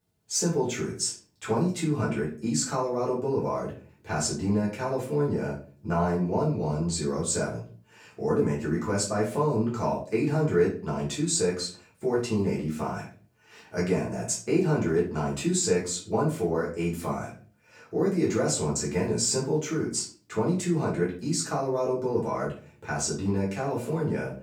Simple Truths, 2200 East Colorado Boulevard, Pasadena, California 91107, or to make your request by phone call 800-926-1485. Again, that's 800-926-1485. Or the address once again is Simple Truths 2200 East Colorado Boulevard, Pasadena, California,